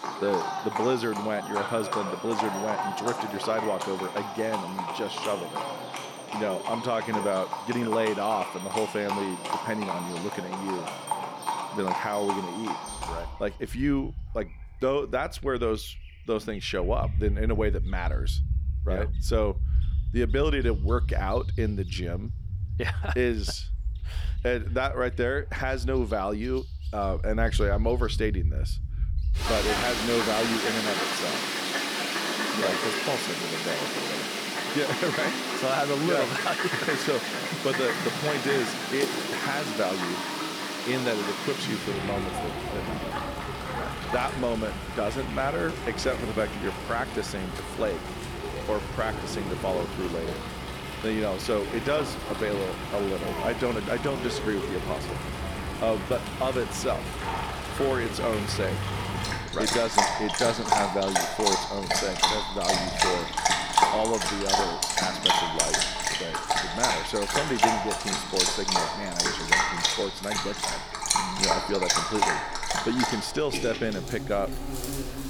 the the blizzard went, your husband the blizzard went and drifted your sidewalk over again, and you just shoveled it. You know, I'm talking yeah. about getting yeah. laid off and the whole family depending on you, looking at you, being like, "How are we going to eat?" Right. Like if you like, though, that's where those those things show up then in a way that matters, right? Yeah. So the ability to work out in the gym, yeah. is And that right there has no value, uh, and actually, I'm overstating this, but it has no value in and of itself. Yeah, because like, Paul says it availeth a little. Yeah, right. so it has a little yeah. value. so, but the the point is, it has value in that it equips you for the moments that that matter. Right. That moment doesn't matter except for the fact that you're practicing to flake or practicing to follow through later. Yeah you know so it does avail a little i don't i don't disagree with the apostle uh, but of itself for its own sake right it doesn't it doesn't have value for its own sake it has value for all of the other aspects of life that that matter so if somebody didn't get team sports they can be like man i wish i'd gotten team sports and i get that mm-hmm. you know i feel that completely but you can still step in and pick up